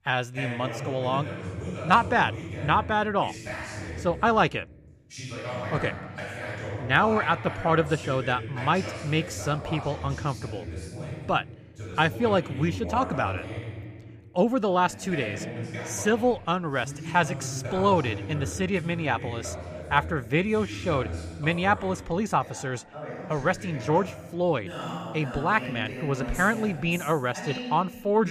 as the months go along. Not bad, not bad at all. So I like it. Okay, now we're at the part of the show that might make some people uncomfortable, but I feel like we should talk about it. Over the last two days, civil unrest has exploded in the city of Minneapolis after videos showed Minneapolis police officers arresting George Floyd, a black man who was apparently being arrested on